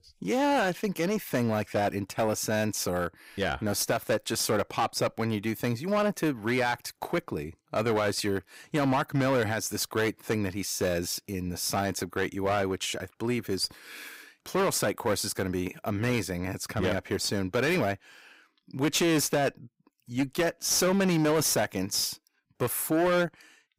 I think anything like that, IntelliSense or yeah. you know, stuff that just sort of pops up when you do things, you want it to react quickly. Otherwise, you're you know, Mark Miller has this great thing that he says in the Science of Great UI, which I believe his Plural Sight course is going to be amazing. It's coming yep. up here soon, but anyway. Which is that you get so many milliseconds before